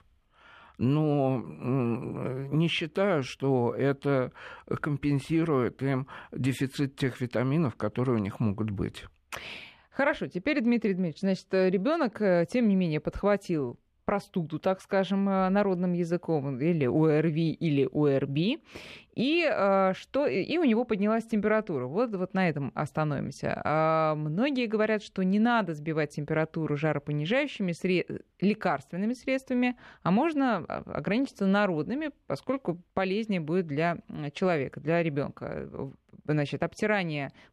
Но не считаю, что это компенсирует им дефицит тех витаминов, которые у них могут быть. Хорошо, теперь, Дмитрий Дмитриевич, значит, ребенок, тем не менее, подхватил простуду, так скажем, народным языком, или ОРВИ, или ОРБИ, и, что, и у него поднялась температура. Вот, вот на этом остановимся. А многие говорят, что не надо сбивать температуру жаропонижающими сред... лекарственными средствами, а можно ограничиться народными, поскольку полезнее будет для человека, для ребенка. Обтирание